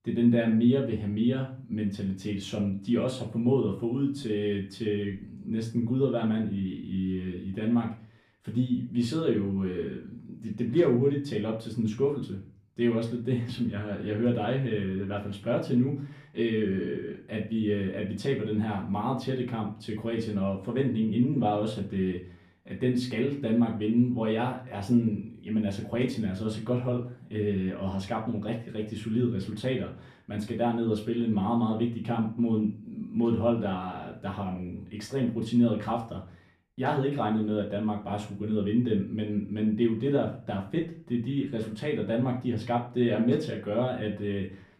det er den der mere vil have mere mentalitet, som de også har formået at få ud til, til næsten gud og hver mand i, i, i Danmark. Fordi vi sidder jo. Det, det bliver jo hurtigt at tale op til sådan en skuffelse. Det er jo også lidt det, som jeg, jeg hører dig øh, i hvert fald spørge til nu, øh, at, vi, øh, at vi taber den her meget tætte kamp til Kroatien. Og forventningen inden var også, at, det, at den skal Danmark vinde, hvor jeg er sådan, jamen, altså Kroatien er altså også et godt hold øh, og har skabt nogle rigtig, rigtig solide resultater. Man skal derned og spille en meget, meget vigtig kamp mod, mod et hold, der, der har nogle ekstremt rutinerede kræfter. Jeg havde ikke regnet med at Danmark bare skulle gå ned og vinde den, men, men det er jo det der der er fedt. Det er de resultater Danmark, de har skabt, det er med til at gøre at